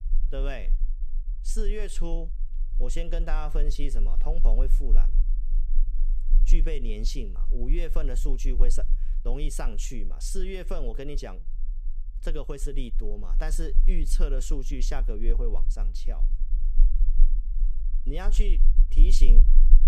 对不对？四月初，我先跟大家分析什么？通膨会复燃。具备粘性嘛？五月份的数据会上，容易上去嘛？四月份我跟你讲，这个会是利多嘛？但是预测的数据下个月会往上翘嘛？你要去提醒